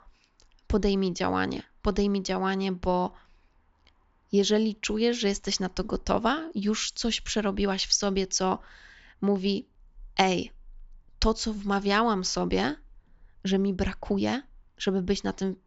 podejmij działanie. Podejmij działanie, bo jeżeli czujesz, że jesteś na to gotowa, już coś przerobiłaś w sobie, co mówi: Ej, to, co wmawiałam sobie, że mi brakuje, żeby być na tym